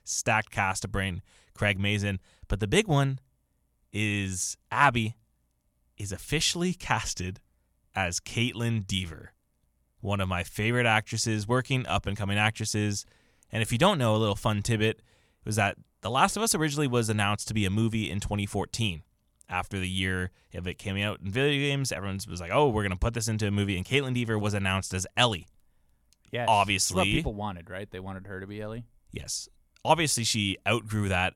stacked cast of Brain Craig Mazin. But the big one is Abby is officially casted as Caitlin Deaver, one of my favorite actresses working, up and coming actresses. And if you don't know, a little fun tidbit. Was that The Last of Us originally was announced to be a movie in 2014? After the year of it came out in video games, everyone was like, oh, we're going to put this into a movie. And Caitlyn Deaver was announced as Ellie. Yes. Yeah, Obviously. That's people wanted, right? They wanted her to be Ellie? Yes. Obviously, she outgrew that